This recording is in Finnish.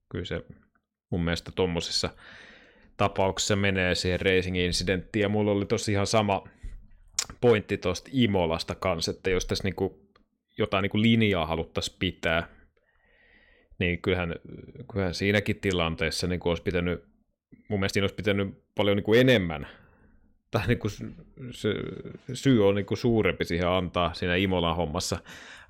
kyllä se mun mielestä tuommoisessa tapauksessa menee siihen racing incidenttiin. Ja mulla oli tosi ihan sama pointti tosta Imolasta kanssa, että jos tässä niin jotain niin linjaa haluttaisiin pitää, niin kyllähän, kyllähän, siinäkin tilanteessa niin olisi pitänyt, mun mielestä siinä olisi pitänyt paljon enemmän, tai niin se syy on niin suurempi siihen antaa siinä imolaan hommassa